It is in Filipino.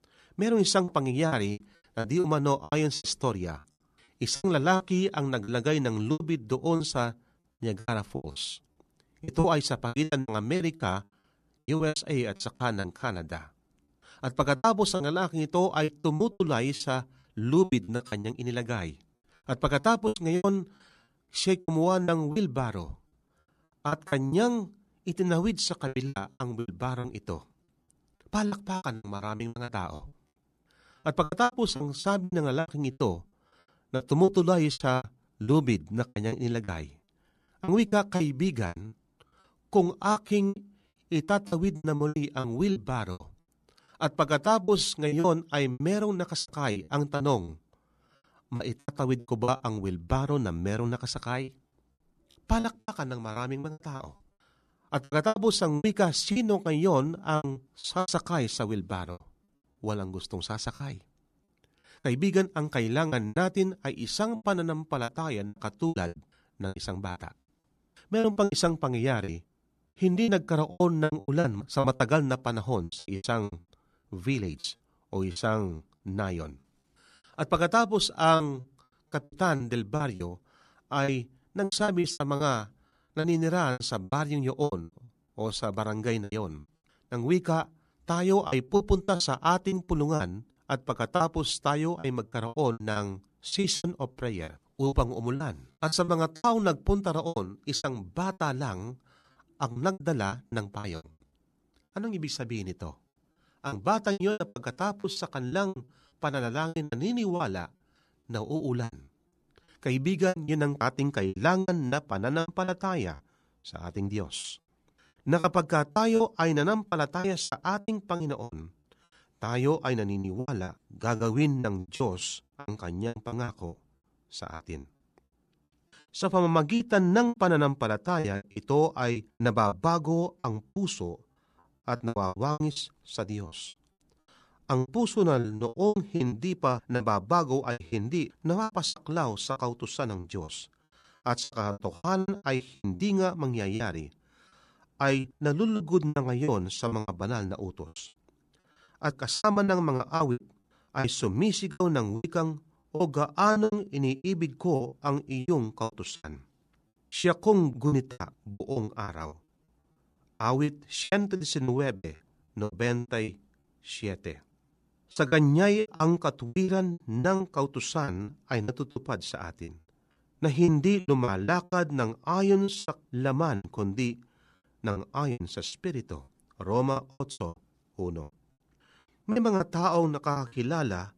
Merong isang pangyayari na di umano ayon sa istorya. Isang lalaki ang naglagay ng lubid doon sa Niagara Falls. Ito ay sa pagitan ng Amerika, USA at sa kanang Canada. At pagkatapos, ang lalaking ito ay tumutulay sa lubid na kanyang inilagay. At pagkatapos ngayon, siya'y kumuha ng wilbaro at kanyang itinawid sa kabila ang wilbarong ito. Palakpakan ng maraming mga tao. At pagkatapos, ang sabi ng lalaking ito na tumutulay sa lubid na kanyang inilagay. Ang wika, kaibigan, kung aking itatawid na muli ang Wilbaro at pagkatapos ngayon ay merong nakasakay ang tanong, maitatawid ko ba ang Wilbaro na merong nakasakay? Palakpakan ng maraming mga tao. At pagkatapos ang wika, sino ngayon ang sasakay sa Wilbaro? Walang gustong sasakay. Kaibigan, ang kailangan natin ay isang pananampalataya na katulad ng isang bata. Meron pang isang pangyayari hindi nagkaroon ng ulan sa matagal na panahon sa isang village o isang nayon. At pagkatapos ang kapitan del barrio ay nagsabi sa mga naniniraan sa baryong yoon o sa barangay na yon, Nang wika, tayo ay pupunta sa ating pulungan at pagkatapos tayo ay magkaroon ng season of prayer upang umulan. At sa mga taong nagpunta roon, isang bata lang ang nagdala ng payong. Anong ibig sabihin nito? Ang batang yon na pagkatapos sa kanlang pananalangin na niniwala na uulan. Kaibigan, yun ang ating kailangan na pananampalataya sa ating Diyos. Nakapagka tayo ay nanampalataya sa ating Panginoon, tayo ay naniniwala gagawin ng Diyos ang kanyang pangako sa atin. Sa pamamagitan ng pananampalataya, ito ay nababago ang puso at nawawangis sa Diyos. Ang puso nal noong hindi pa nababago ay hindi na sa kautusan ng Diyos at sa katuhanan ay hindi nga mangyayari, ay nalulugod na ngayon sa mga banal na utos. At kasama ng mga awit ay sumisigaw ng wikang, o gaanong iniibig ko ang iyong kautusan? Siya kong gunita buong araw. Awit 119.97 Sa ganyay ang katwiran ng kautusan ay natutupad sa atin, na hindi lumalakad ng ayon sa laman kundi ng ayon sa spirito. Roma 8.1 May mga tao nakakilala,